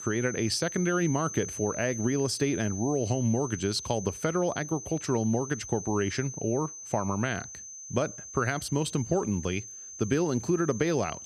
created a secondary market for ag real estate and rural home mortgages called the federal agricultural mortgage corporation or farmer mac but perhaps most importantly the bill included a bailout